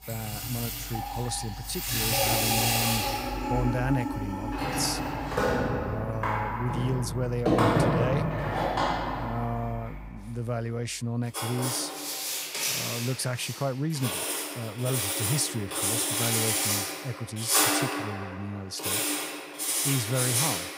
that monetary policy, in particular, is having on bond and equity markets. Uh, with yields where they are today, uh, the valuation on equities uh, looks actually quite reasonable uh, relative to history, of course, the valuation of equities, particularly in the United States. Is very high,